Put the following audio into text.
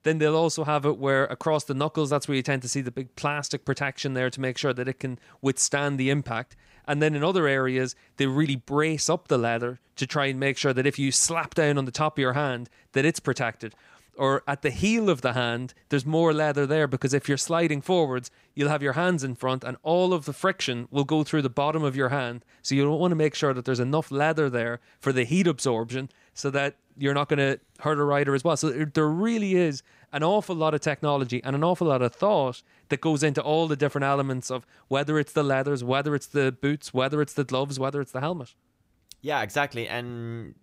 then they'll also have it where across the knuckles, that's where you tend to see the big plastic protection there to make sure that it can withstand the impact. And then in other areas, they really brace up the leather to try and make sure that if you slap down on the top of your hand, that it's protected. Or at the heel of the hand, there's more leather there because if you're sliding forwards, you'll have your hands in front, and all of the friction will go through the bottom of your hand. So you don't want to make sure that there's enough leather there for the heat absorption, so that you're not going to hurt a rider as well. So there really is. An awful lot of technology and an awful lot of thought that goes into all the different elements of whether it's the leathers, whether it's the boots, whether it's the gloves, whether it's the helmet. Yeah, exactly. And